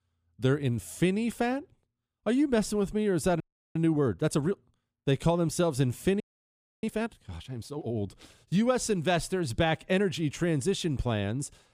They're InfiniFat? Are you messing with me or is that a new word? That's a real They call themselves InfiniFat? Gosh, I am so old. US investors back energy transition plans